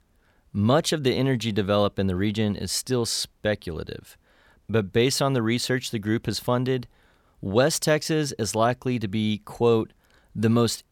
Much of the energy developed in the region is still speculative. But based on the research the group has funded, West Texas is likely to be, quote, the most